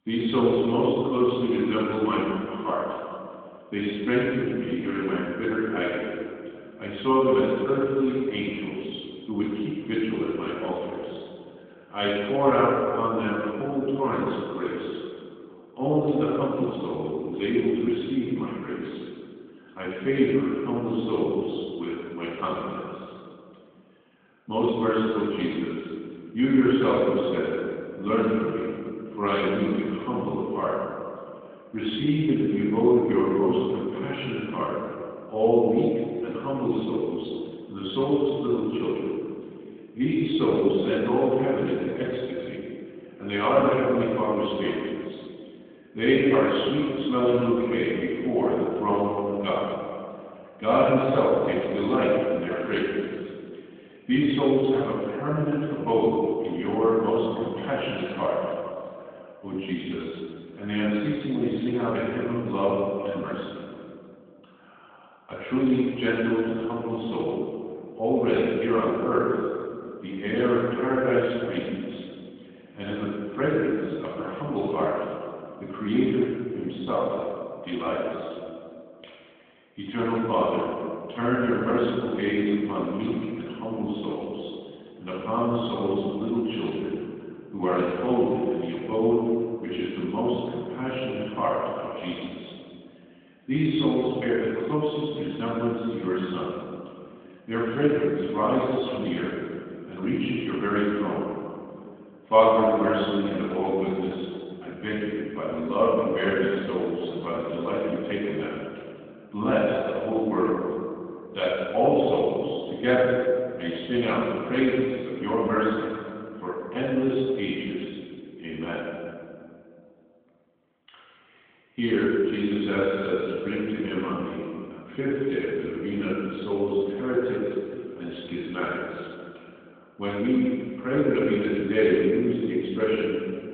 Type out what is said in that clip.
These souls most closely resemble my heart. They strengthened me during my bitter agony. I saw them as earthly angels who would keep vigil at my altars. I pour out upon them whole torrents of grace. Only the humble soul is able to receive my grace. I favor humble souls with my confidence. Most merciful Jesus, you yourself have said, Learn from me, for I am meek and humble of heart. Receive into the abode of your most compassionate heart all meek and humble souls and the souls of little children. These souls send all heaven into ecstasy, and they are the Heavenly Father's favorites. They are a sweet smelling bouquet before the throne of God. God Himself takes delight in their fragrance. These souls have a permanent abode in your most compassionate heart, O oh, Jesus, and they unceasingly sing out a hymn of love and mercy. A truly gentle and humble soul, already here on earth, the air of paradise breathes, and in the fragrance of her humble heart, the Creator Himself delights. Eternal Father, turn your merciful gaze upon meek and humble souls, and upon the souls of little children, who are enfolded in the abode which is the most compassionate heart of Jesus. These souls bear the closest resemblance to your Son. Their fragrance rises from the earth and reaches your very throne. Father of mercy and of all goodness, I beg you, by the love you bear these souls and by the delight you take in them, bless the whole world, that all souls together may sing out the praises of your mercy for endless ages. Amen. Here, Jesus asks us to bring to him on the fifth day of the Novena the souls of heretics and schismatics. When we pray the Novena today, we use the expression,